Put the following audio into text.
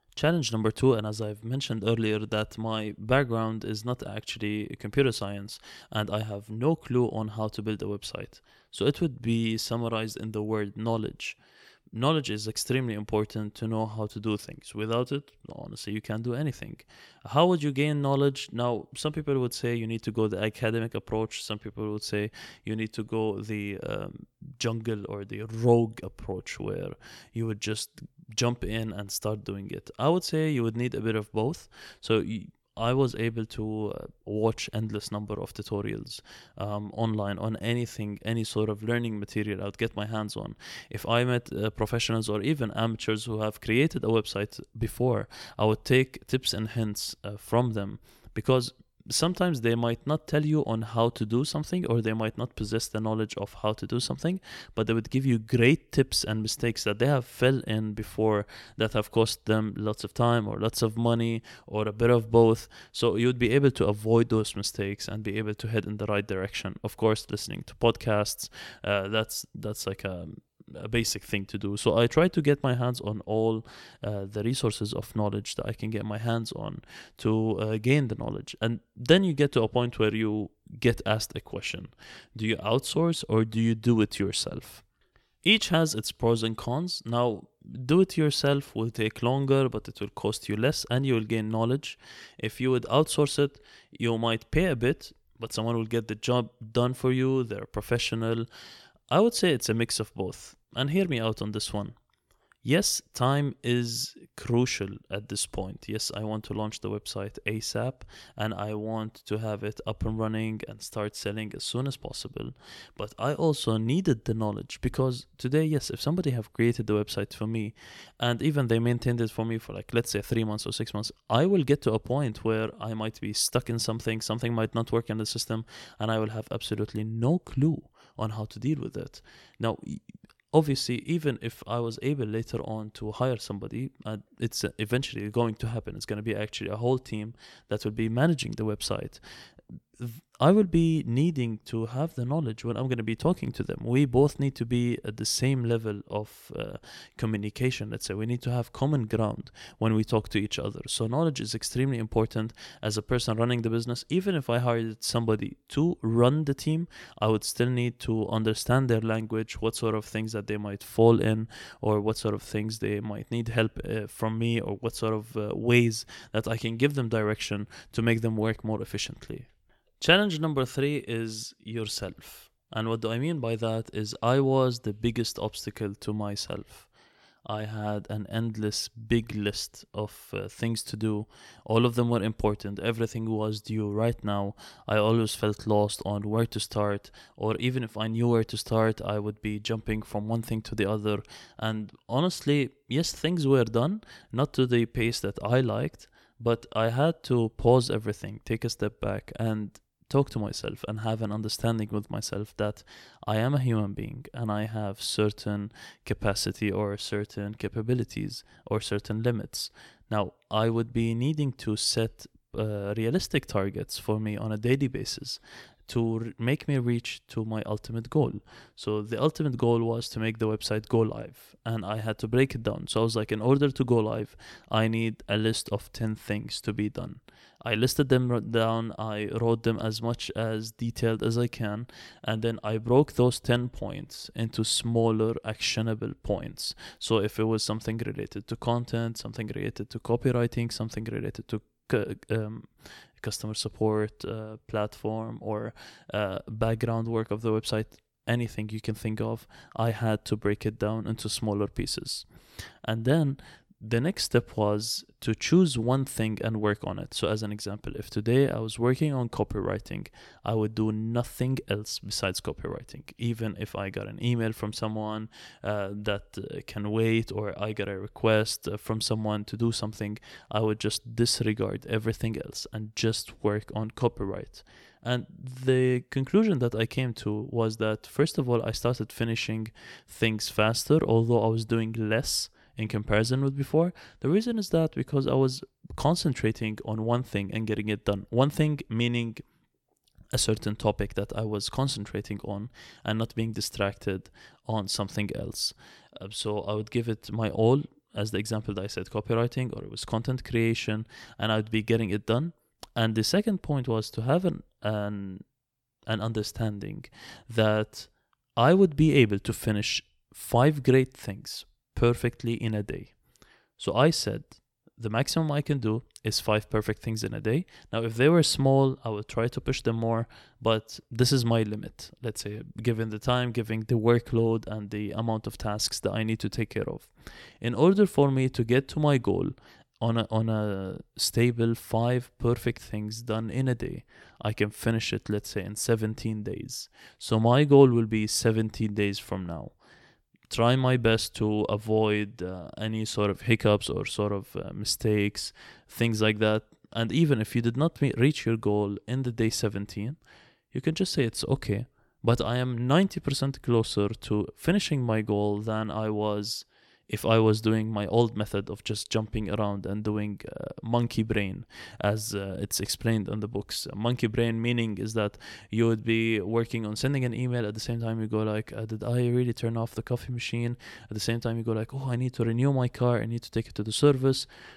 Challenge number two, and as I've mentioned earlier, that my background is not actually computer science and I have no clue on how to build a website, so it would be summarized in the word knowledge knowledge is extremely important to know how to do things without it honestly you can't do anything how would you gain knowledge now some people would say you need to go the academic approach some people would say you need to go the um, jungle or the rogue approach where you would just jump in and start doing it i would say you would need a bit of both so y- i was able to watch endless number of tutorials um, online on anything any sort of learning material i would get my hands on if i met uh, professionals or even amateurs who have created a website before i would take tips and hints uh, from them because sometimes they might not tell you on how to do something or they might not possess the knowledge of how to do something but they would give you great tips and mistakes that they have fell in before that have cost them lots of time or lots of money or a bit of both so you'd be able to avoid those mistakes and be able to head in the right direction of course listening to podcasts uh, that's that's like a a basic thing to do. So I try to get my hands on all uh, the resources of knowledge that I can get my hands on to uh, gain the knowledge. And then you get to a point where you get asked a question Do you outsource or do you do it yourself? Each has its pros and cons. Now, do it yourself will take longer, but it will cost you less and you will gain knowledge. If you would outsource it, you might pay a bit, but someone will get the job done for you. They're professional. I would say it's a mix of both. And hear me out on this one. Yes, time is crucial at this point. Yes, I want to launch the website ASAP and I want to have it up and running and start selling as soon as possible. But I also needed the knowledge because today, yes, if somebody have created the website for me and even they maintained it for me for like let's say three months or six months, I will get to a point where I might be stuck in something, something might not work in the system, and I will have absolutely no clue on how to deal with it. Now Obviously, even if I was able later on to hire somebody, uh, it's eventually going to happen. It's going to be actually a whole team that will be managing the website. I will be needing to have the knowledge when I'm going to be talking to them. We both need to be at the same level of uh, communication, let's say. We need to have common ground when we talk to each other. So, knowledge is extremely important as a person running the business. Even if I hired somebody to run the team, I would still need to understand their language, what sort of things that they might fall in, or what sort of things they might need help uh, from me, or what sort of uh, ways that I can give them direction to make them work more efficiently challenge number three is yourself. and what do i mean by that is i was the biggest obstacle to myself. i had an endless big list of uh, things to do. all of them were important. everything was due right now. i always felt lost on where to start. or even if i knew where to start, i would be jumping from one thing to the other. and honestly, yes, things were done. not to the pace that i liked. but i had to pause everything, take a step back, and Talk to myself and have an understanding with myself that I am a human being and I have certain capacity or certain capabilities or certain limits. Now, I would be needing to set uh, realistic targets for me on a daily basis to make me reach to my ultimate goal. So the ultimate goal was to make the website go live and I had to break it down. So I was like in order to go live I need a list of 10 things to be done. I listed them down, I wrote them as much as detailed as I can and then I broke those 10 points into smaller actionable points. So if it was something related to content, something related to copywriting, something related to a, um, a customer support uh, platform or uh, background work of the website, anything you can think of, I had to break it down into smaller pieces. And then the next step was to choose one thing and work on it. So, as an example, if today I was working on copywriting, I would do nothing else besides copywriting. Even if I got an email from someone uh, that can wait, or I got a request from someone to do something, I would just disregard everything else and just work on copyright. And the conclusion that I came to was that, first of all, I started finishing things faster, although I was doing less. In comparison with before. The reason is that because I was concentrating on one thing and getting it done. One thing meaning a certain topic that I was concentrating on and not being distracted on something else. So I would give it my all, as the example that I said, copywriting, or it was content creation, and I would be getting it done. And the second point was to have an, an, an understanding that I would be able to finish five great things. Perfectly in a day, so I said the maximum I can do is five perfect things in a day. Now, if they were small, I would try to push them more, but this is my limit, let's say, given the time, giving the workload and the amount of tasks that I need to take care of. In order for me to get to my goal on a, on a stable five perfect things done in a day, I can finish it, let's say in seventeen days. So my goal will be seventeen days from now. Try my best to avoid uh, any sort of hiccups or sort of uh, mistakes, things like that. And even if you did not meet, reach your goal in the day 17, you can just say it's okay. But I am 90% closer to finishing my goal than I was. If I was doing my old method of just jumping around and doing uh, monkey brain, as uh, it's explained in the books, monkey brain meaning is that you would be working on sending an email at the same time you go like, uh, did I really turn off the coffee machine? At the same time you go like, oh, I need to renew my car. I need to take it to the service.